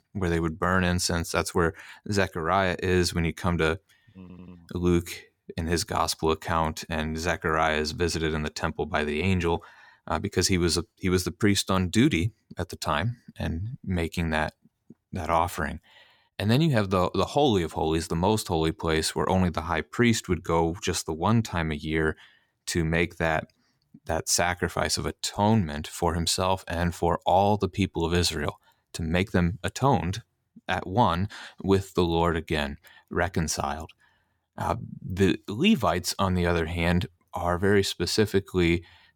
where they would burn incense that's where zechariah is when you come to mm-hmm. luke in his gospel account and zechariah is visited in the temple by the angel uh, because he was a, he was the priest on duty at the time and making that that offering. And then you have the, the holy of holies, the most holy place, where only the high priest would go just the one time a year to make that that sacrifice of atonement for himself and for all the people of Israel, to make them atoned at one with the Lord again, reconciled. Uh, the Levites, on the other hand, are very specifically